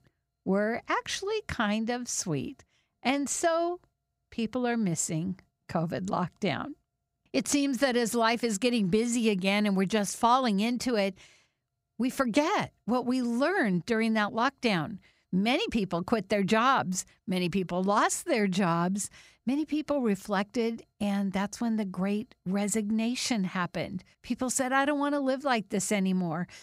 were actually kind of sweet. And so people are missing COVID lockdown. It seems that as life is getting busy again and we're just falling into it, we forget what we learned during that lockdown. Many people quit their jobs. Many people lost their jobs. Many people reflected, and that's when the great resignation happened. People said, I don't want to live like this anymore.